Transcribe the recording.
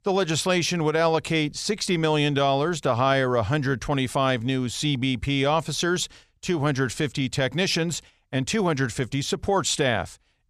The legislation would allocate $60 million to hire 125 new CBP officers, 250 technicians, and 250 support staff.